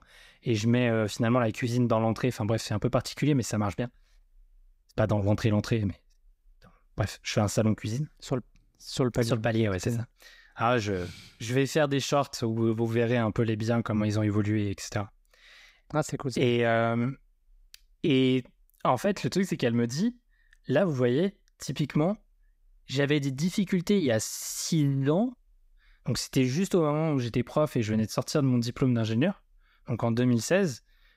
et je mets euh, finalement la cuisine dans l'entrée. Enfin, bref, c'est un peu particulier, mais ça marche bien. C'est pas dans l'entrée, l'entrée, mais. Bref, je fais un salon de cuisine. Sur le, sur le palier. Sur le palier, ouais, c'est, c'est ça. ça. Alors, je, je vais faire des shorts où vous verrez un peu les biens, comment ils ont évolué, etc. Ah, c'est cool. Et, euh, et en fait, le truc, c'est qu'elle me dit là, vous voyez, typiquement. J'avais des difficultés il y a 6 ans, donc c'était juste au moment où j'étais prof et je venais de sortir de mon diplôme d'ingénieur, donc en